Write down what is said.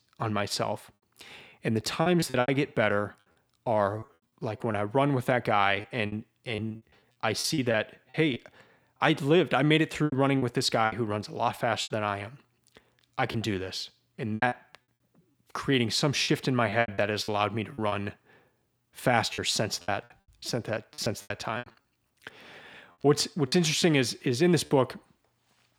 on myself. And the times that I get better are like when I run with that guy and and I see that hey I lived I made it through running with this guy who runs a lot faster than I am. I can do this. And that creating some shift in my head that has allowed me to run faster since that since that since that time. What's what's interesting is is in this book,